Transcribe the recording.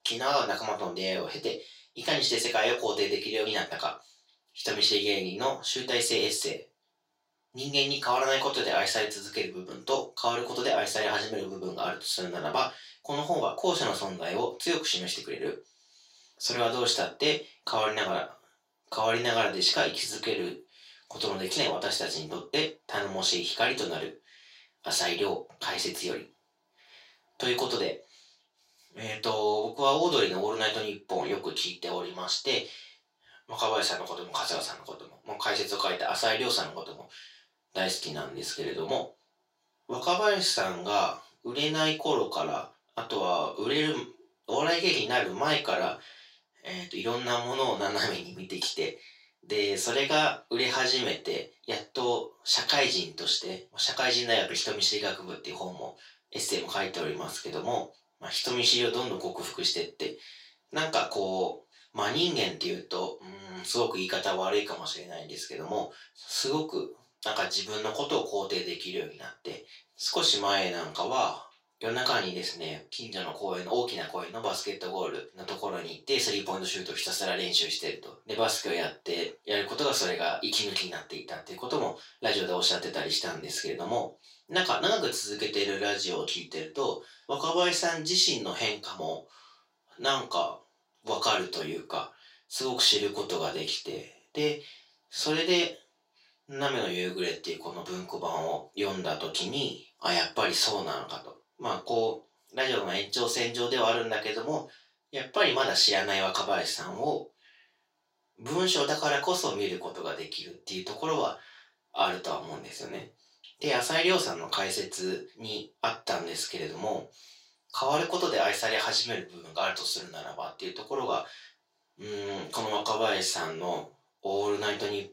気の合う仲間との出会いを経て、いかにして世界を肯定できるようになったか。人見知り芸人の集大成エッセイ人間に変わらないことで愛され続ける部分と、変わることで愛され始める部分があるとするならば、この本は後者の存在を強く示してくれる。それはどうしたって、変わりながら、変わりながらでしか生き続けることのできない私たちにとって頼もしい光となる。浅井亮解説より。ということで、えっ、ー、と、僕はオードリーのオールナイトニッポンをよく聞いておりまして、若林さんのことも春日さんのことも、も解説を書いた浅井亮さんのことも、大好きなんですけれども若林さんが売れない頃からあとは売れるお笑い芸人になる前から、えー、といろんなものを斜めに見てきてでそれが売れ始めてやっと社会人として社会人大学人見知り学部っていう本もエッセイも書いておりますけども、まあ、人見知りをどんどん克服してってなんかこう、まあ、人間っていうとうんすごく言い方悪いかもしれないんですけどもすごくなんか自分のことを肯定できるようになって少し前なんかは夜中にですね近所の公園の大きな公園のバスケットゴールのところに行ってスリーポイントシュートをひたすら練習してるとでバスケをやってやることがそれが息抜きになっていたっていうこともラジオでおっしゃってたりしたんですけれどもなんか長く続けているラジオを聞いてると若林さん自身の変化もなんかわかるというかすごく知ることができてでそれでナめの夕暮れっていうこの文庫版を読んだ時に、あ、やっぱりそうなのかと。まあ、こう、ラジオの延長線上ではあるんだけども、やっぱりまだ知らない若林さんを、文章だからこそ見ることができるっていうところはあるとは思うんですよね。で、浅井亮さんの解説にあったんですけれども、変わることで愛され始める部分があるとするならばっていうところが、うん、この若林さんのオールナイトニッ